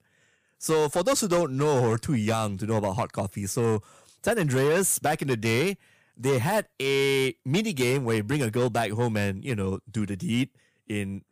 So for those who don't know or too young to know about hot coffee, so San Andreas back in the day, they had a mini game where you bring a girl back home and you know do the deed in